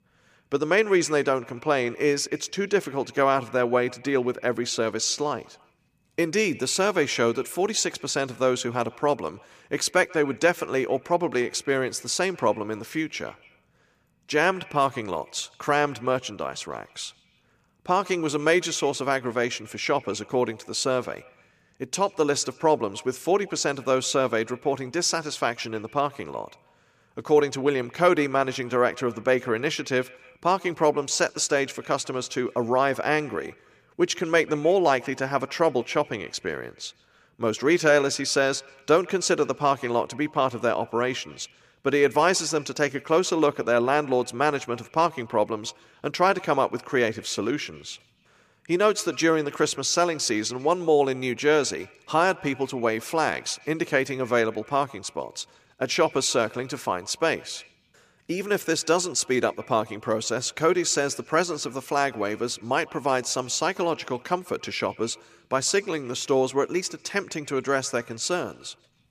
But the main reason they don't complain is it's too difficult to go out of their way to deal with every service slight. Indeed, the survey showed that 46% of those who had a problem expect they would definitely or probably experience the same problem in the future. Jammed parking lots, crammed merchandise racks. Parking was a major source of aggravation for shoppers, according to the survey. It topped the list of problems, with 40% of those surveyed reporting dissatisfaction in the parking lot. According to William Cody, managing director of the Baker Initiative, parking problems set the stage for customers to arrive angry, which can make them more likely to have a troubled shopping experience. Most retailers, he says, don't consider the parking lot to be part of their operations, but he advises them to take a closer look at their landlord's management of parking problems and try to come up with creative solutions. He notes that during the Christmas selling season, one mall in New Jersey hired people to wave flags indicating available parking spots at shoppers circling to find space. Even if this doesn’t speed up the parking process, Cody says the presence of the flag waivers might provide some psychological comfort to shoppers by signaling the stores were at least attempting to address their concerns.